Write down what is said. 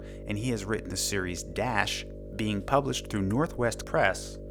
And he has written the series Dash. Being published through Northwest Press,